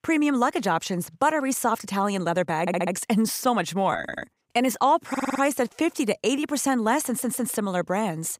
premium luggage options, buttery soft Italian leather bags, and so much more. And is all priced at 50 to 80% less than similar brands.